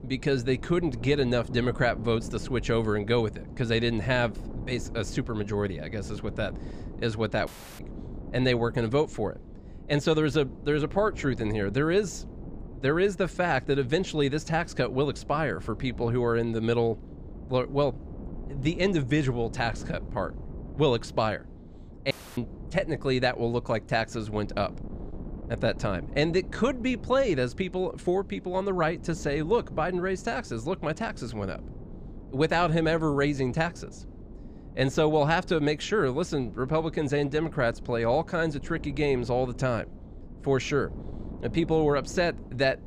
because they couldn't get enough Democrat votes to switch over and go with it because they didn't have base, a super majority, I guess, is what that is, what that take. And they weren't going to vote for it. And so there is a there is a part truth in here. There is there is the fact that eventually this tax cut will expire for people who are in the middle. Well, the individual tax cut part will expire. technically, that will look like taxes went up at that time and it could be played as people for people on the right to say look biden raised taxes look my taxes went up without him ever raising taxes and so we'll have to make sure listen republicans and democrats play all kinds of tricky games all the time for sure and people were upset that